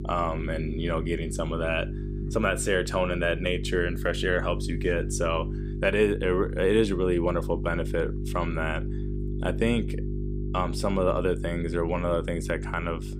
Um, and you know, getting some of that, mm-hmm. some of that serotonin, that nature and fresh air helps you get. So that is, it, it is a really wonderful benefit from that. I think, um, some of the other things are one of the things that kind of